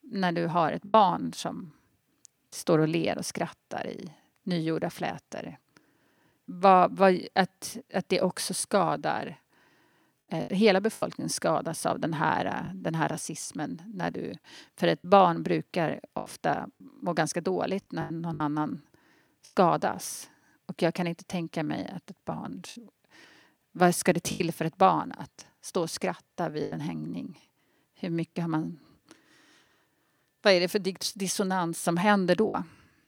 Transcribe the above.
när du har ett barn som står och ler och skrattar i nygjorda flätor. Att, att det också skadar... Eh, hela befolkningen skadas av den här, den här rasismen. När du, för ett barn brukar ofta må ganska dåligt när någon annan skadas. Och jag kan inte tänka mig att ett barn... Vad ska det till för ett barn att stå och skratta vid en hängning? Hur mycket har man... Vad är det för dissonans som händer då? Jag,